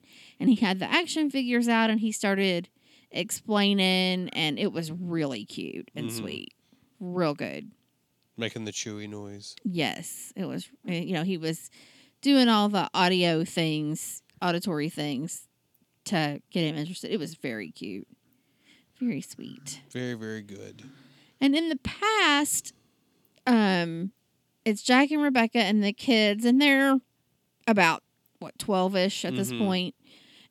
And he had the action figures out and he started explaining, and it was really cute and mm-hmm. sweet, real good, making the chewy noise. Yes, it was you know, he was doing all the audio things, auditory things to get him interested. It was very cute, very sweet, very, very good. And in the past, um, it's Jack and Rebecca and the kids, and they're about what, twelve ish at this mm-hmm. point.